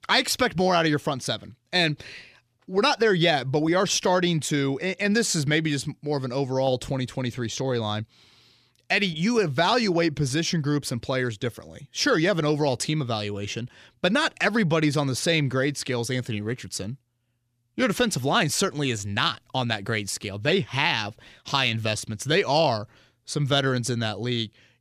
I expect more out of your front seven. And we're not there yet, but we are starting to. And this is maybe just more of an overall 2023 storyline. Eddie, you evaluate position groups and players differently. Sure, you have an overall team evaluation, but not everybody's on the same grade scale as Anthony Richardson. Your defensive line certainly is not on that grade scale. They have high investments, they are some veterans in that league.